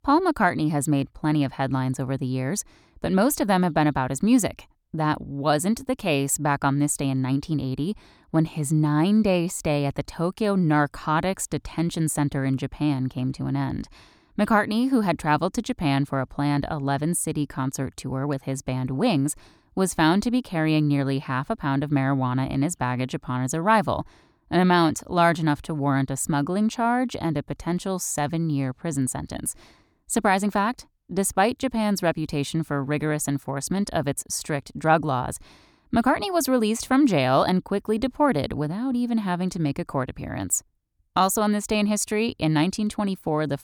Paul McCartney has made plenty of headlines over the years, but most of them have been about his music. That wasn't the case back on this day in 1980 when his nine day stay at the Tokyo Narcotics Detention Center in Japan came to an end. McCartney, who had traveled to Japan for a planned Eleven City concert tour with his band Wings, was found to be carrying nearly half a pound of marijuana in his baggage upon his arrival, an amount large enough to warrant a smuggling charge and a potential seven year prison sentence." Surprising fact: Despite Japan's reputation for rigorous enforcement of its strict drug laws, McCartney was released from jail and quickly deported without even having to make a court appearance. Also, on this day in history, in 1924, the